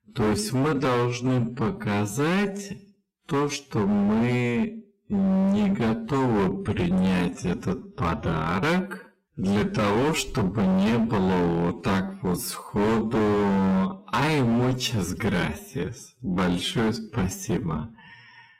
То есть мы должны показать, то, что мы не готовы принять этот подарок для того, чтобы не было вот так вот сходу «Ай, мучас gracias», «Большое спасибо».